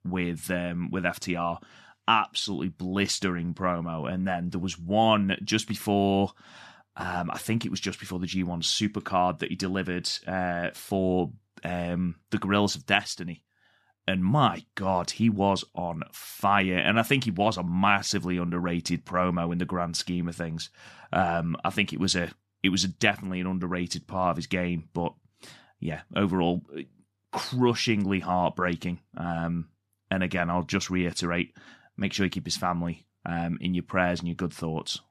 with um, with FTR. Absolutely blistering promo. And then there was one just before, um, I think it was just before the G1 supercard that he delivered uh, for um, the Gorillas of Destiny. And my God, he was on fire, and I think he was a massively underrated promo in the grand scheme of things. Um, I think it was a it was a definitely an underrated part of his game, but yeah, overall, crushingly heartbreaking. Um, and again, I'll just reiterate: make sure you keep his family um, in your prayers and your good thoughts.